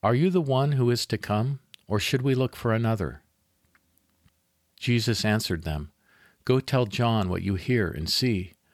Are you the one who is to come, or should we look for another? Jesus answered them Go tell John what you hear and see.